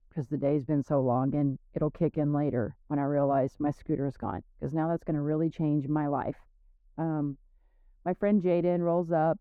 because the day's been so long and it'll kick in later when I realize my scooter is gone. Because now that's going to really change my life. Um, my friend Jaden rolls up